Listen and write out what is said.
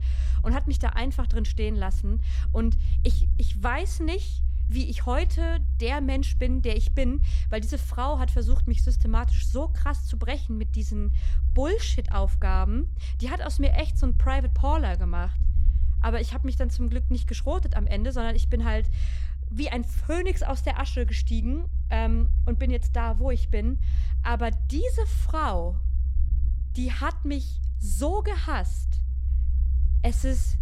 und hat mich da einfach drin stehen lassen. Und ich, ich weiß nicht, wie ich heute der Mensch bin, der ich bin, weil diese Frau hat versucht, mich systematisch so krass zu brechen mit diesen Bullshit-Aufgaben, die hat aus mir echt so ein Private Paula gemacht. Aber ich habe mich dann zum Glück nicht geschrotet am Ende, sondern ich bin halt wie ein Phönix aus der Asche gestiegen ähm, und bin jetzt da, wo ich bin. Aber diese Frau, die hat mich so gehasst, es ist